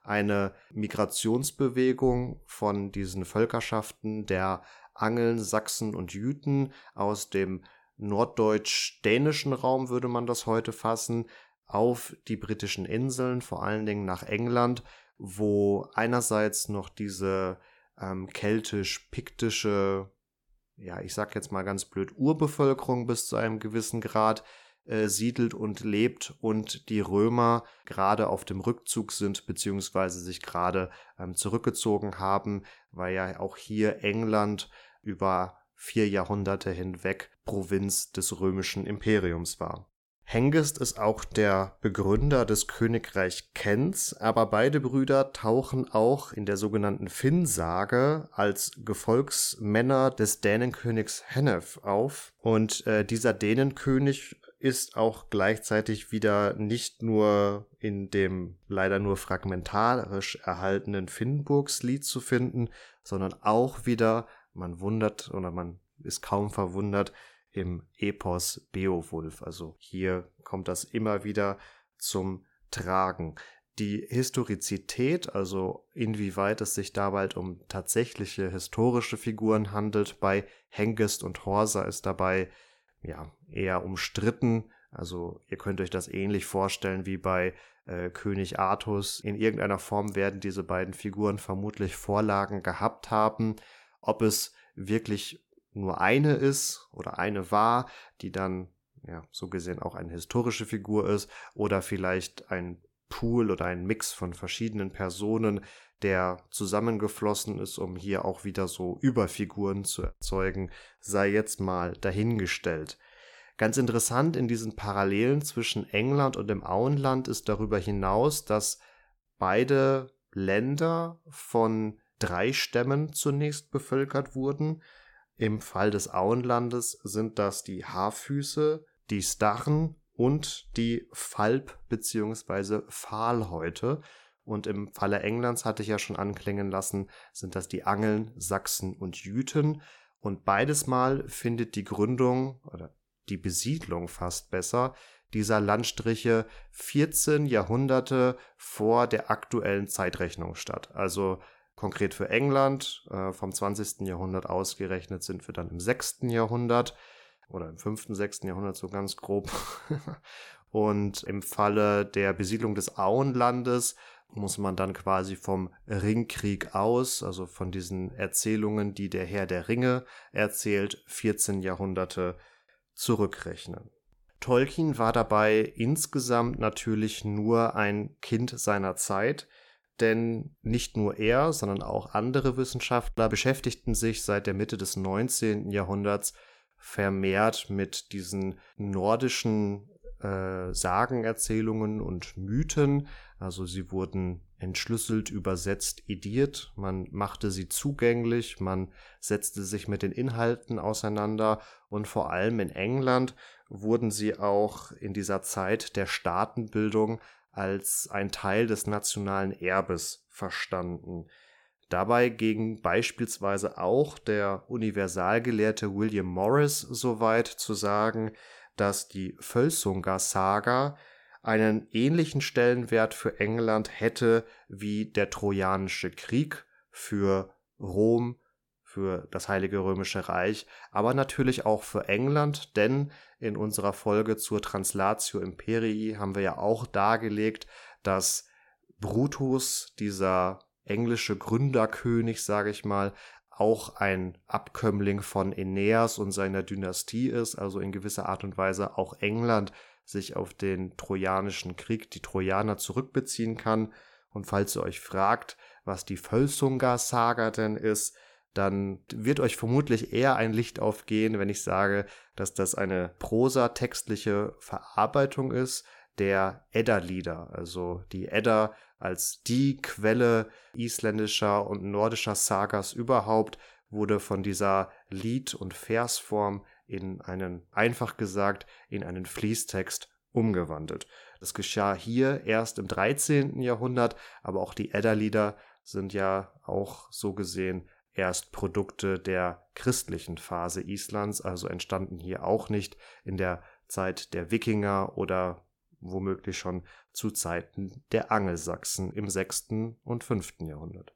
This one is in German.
eine Migrationsbewegung von diesen Völkerschaften der Angeln, Sachsen und Jüten aus dem norddeutsch-dänischen Raum würde man das heute fassen, auf die Britischen Inseln, vor allen Dingen nach England, wo einerseits noch diese ähm, keltisch-piktische, ja ich sag jetzt mal ganz blöd, Urbevölkerung bis zu einem gewissen Grad siedelt und lebt und die Römer gerade auf dem Rückzug sind bzw. sich gerade zurückgezogen haben, weil ja auch hier England über vier Jahrhunderte hinweg Provinz des römischen Imperiums war. Hengist ist auch der Begründer des Königreichs Kent, aber beide Brüder tauchen auch in der sogenannten Finnsage als Gefolgsmänner des Dänenkönigs Hennef auf. Und äh, dieser Dänenkönig ist auch gleichzeitig wieder nicht nur in dem leider nur fragmentarisch erhaltenen Finnburgslied zu finden, sondern auch wieder, man wundert oder man ist kaum verwundert, im Epos Beowulf, also hier kommt das immer wieder zum Tragen. Die Historizität, also inwieweit es sich dabei halt um tatsächliche historische Figuren handelt, bei Hengist und Horsa ist dabei, ja, eher umstritten. Also ihr könnt euch das ähnlich vorstellen wie bei äh, König Artus. In irgendeiner Form werden diese beiden Figuren vermutlich Vorlagen gehabt haben, ob es wirklich nur eine ist oder eine war, die dann, ja, so gesehen auch eine historische Figur ist oder vielleicht ein Pool oder ein Mix von verschiedenen Personen, der zusammengeflossen ist, um hier auch wieder so Überfiguren zu erzeugen, sei jetzt mal dahingestellt. Ganz interessant in diesen Parallelen zwischen England und dem Auenland ist darüber hinaus, dass beide Länder von drei Stämmen zunächst bevölkert wurden, im Fall des Auenlandes sind das die Haarfüße, die Stachen und die Falb- bzw. Pfahlhäute. Und im Falle Englands hatte ich ja schon anklingen lassen, sind das die Angeln, Sachsen und Jüten. Und beides Mal findet die Gründung oder die Besiedlung fast besser dieser Landstriche 14 Jahrhunderte vor der aktuellen Zeitrechnung statt. Also Konkret für England vom 20. Jahrhundert ausgerechnet sind wir dann im 6. Jahrhundert oder im 5., 6. Jahrhundert so ganz grob. Und im Falle der Besiedlung des Auenlandes muss man dann quasi vom Ringkrieg aus, also von diesen Erzählungen, die der Herr der Ringe erzählt, 14 Jahrhunderte zurückrechnen. Tolkien war dabei insgesamt natürlich nur ein Kind seiner Zeit. Denn nicht nur er, sondern auch andere Wissenschaftler beschäftigten sich seit der Mitte des 19. Jahrhunderts vermehrt mit diesen nordischen äh, Sagenerzählungen und Mythen. Also sie wurden entschlüsselt, übersetzt, ediert, man machte sie zugänglich, man setzte sich mit den Inhalten auseinander und vor allem in England wurden sie auch in dieser Zeit der Staatenbildung, als ein Teil des nationalen Erbes verstanden. Dabei ging beispielsweise auch der Universalgelehrte William Morris soweit zu sagen, dass die völsunga Saga einen ähnlichen Stellenwert für England hätte wie der Trojanische Krieg für Rom für das Heilige Römische Reich, aber natürlich auch für England, denn in unserer Folge zur Translatio Imperii haben wir ja auch dargelegt, dass Brutus, dieser englische Gründerkönig, sage ich mal, auch ein Abkömmling von Aeneas und seiner Dynastie ist, also in gewisser Art und Weise auch England sich auf den Trojanischen Krieg, die Trojaner zurückbeziehen kann. Und falls ihr euch fragt, was die Völsunga-Saga denn ist dann wird euch vermutlich eher ein Licht aufgehen, wenn ich sage, dass das eine prosatextliche Verarbeitung ist der Edda Lieder, also die Edda als die Quelle isländischer und nordischer Sagas überhaupt wurde von dieser Lied- und Versform in einen einfach gesagt in einen Fließtext umgewandelt. Das geschah hier erst im 13. Jahrhundert, aber auch die Edda Lieder sind ja auch so gesehen Erst Produkte der christlichen Phase Islands, also entstanden hier auch nicht in der Zeit der Wikinger oder womöglich schon zu Zeiten der Angelsachsen im sechsten und fünften Jahrhundert.